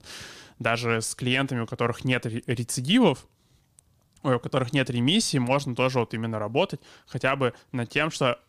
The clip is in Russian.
даже с клиентами, у которых нет рецидивов, ой, у которых нет ремиссии, можно тоже вот именно работать хотя бы над тем, что